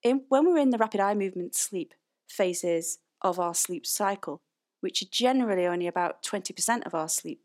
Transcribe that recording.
In, when we're in the rapid eye movement sleep phases of our sleep cycle, which are generally only about 20% of our sleep,